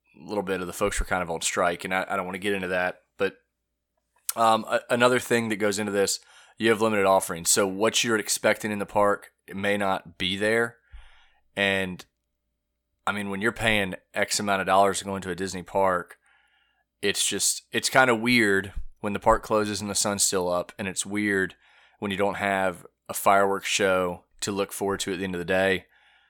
a little bit of the folks were kind of on strike. And I, I don't want to get into that. Um, another thing that goes into this, you have limited offerings. So, what you're expecting in the park it may not be there. And I mean, when you're paying X amount of dollars going to go into a Disney park, it's just, it's kind of weird when the park closes and the sun's still up. And it's weird when you don't have a fireworks show to look forward to at the end of the day.